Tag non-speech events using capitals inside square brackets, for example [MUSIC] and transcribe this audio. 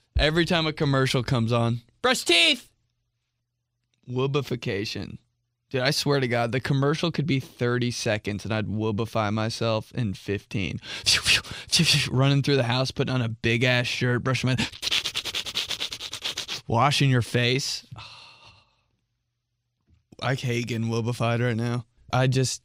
Every time a commercial comes on, brush teeth. Wubification. Dude, I swear to God, the commercial could be 30 seconds and I'd wobbify myself in 15. [LAUGHS] running through the house, putting on a big ass shirt, brushing my washing your face. Oh, I hate getting wubified right now. I just